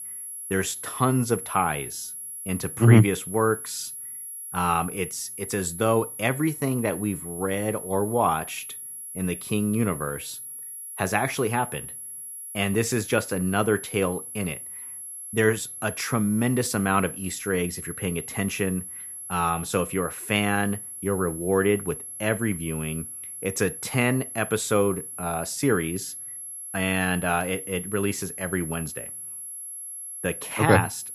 There's tons of ties into previous mm-hmm. works. Um, it's, it's as though everything that we've read or watched in the King universe has actually happened. And this is just another tale in it. There's a tremendous amount of Easter eggs if you're paying attention. Um, so if you're a fan, you're rewarded with every viewing. It's a ten episode uh, series, and uh, it, it releases every Wednesday. The cast